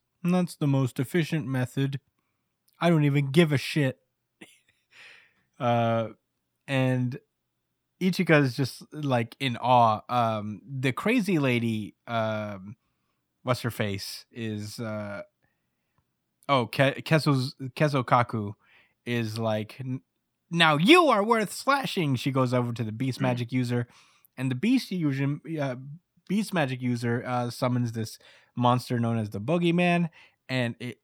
And that's the most efficient method. I don't even give a shit. uh, and ichika is just like in awe um, the crazy lady uh, what's her face is uh, oh kezokaku Kesso is like now you are worth slashing she goes over to the beast mm. magic user and the beast, user, uh, beast magic user uh, summons this monster known as the Boogeyman. and it